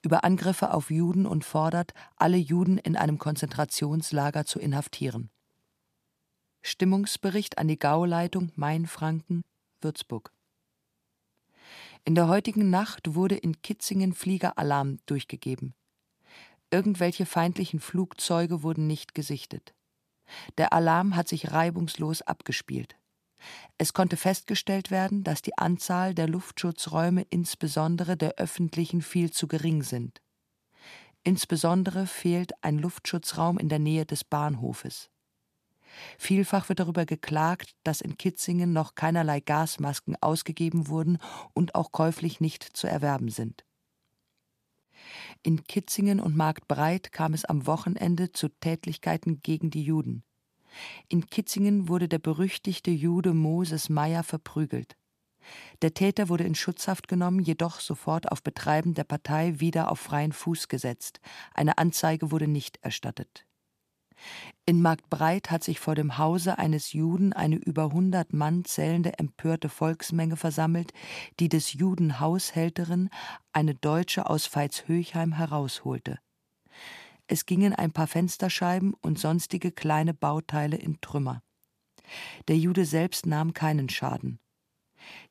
über Angriffe auf Juden und fordert, alle Juden in einem Konzentrationslager zu inhaftieren. Stimmungsbericht an die Gauleitung franken würzburg In der heutigen Nacht wurde in Kitzingen Fliegeralarm durchgegeben. Irgendwelche feindlichen Flugzeuge wurden nicht gesichtet. Der Alarm hat sich reibungslos abgespielt. Es konnte festgestellt werden, dass die Anzahl der Luftschutzräume, insbesondere der öffentlichen, viel zu gering sind. Insbesondere fehlt ein Luftschutzraum in der Nähe des Bahnhofes. Vielfach wird darüber geklagt, dass in Kitzingen noch keinerlei Gasmasken ausgegeben wurden und auch käuflich nicht zu erwerben sind. In Kitzingen und Marktbreit kam es am Wochenende zu Tätlichkeiten gegen die Juden. In Kitzingen wurde der berüchtigte Jude Moses Meyer verprügelt. Der Täter wurde in Schutzhaft genommen, jedoch sofort auf Betreiben der Partei wieder auf freien Fuß gesetzt. Eine Anzeige wurde nicht erstattet in marktbreit hat sich vor dem hause eines juden eine über hundert mann zählende empörte volksmenge versammelt die des juden haushälterin eine deutsche aus veitshöchheim herausholte es gingen ein paar fensterscheiben und sonstige kleine bauteile in trümmer der jude selbst nahm keinen schaden